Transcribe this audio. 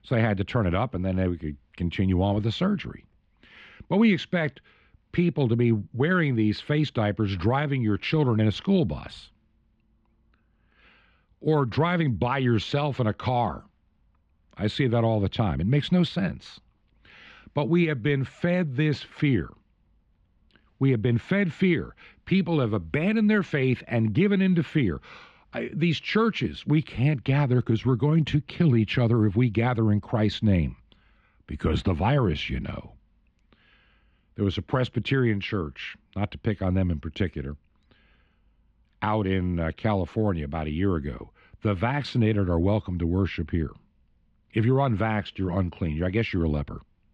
So they had to turn it up and then they could continue on with the surgery. But we expect people to be wearing these face diapers, driving your children in a school bus, or driving by yourself in a car. I see that all the time. It makes no sense. But we have been fed this fear we have been fed fear people have abandoned their faith and given in to fear these churches we can't gather because we're going to kill each other if we gather in christ's name because the virus you know. there was a presbyterian church not to pick on them in particular out in california about a year ago the vaccinated are welcome to worship here if you're unvaxxed you're unclean i guess you're a leper